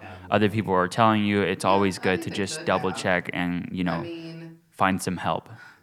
other people are telling you, it's always good to just double check and you know find some help.